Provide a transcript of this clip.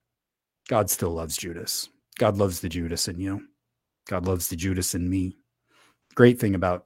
God still loves Judas, God loves the Judas in you. God loves the Judas and me. Great thing about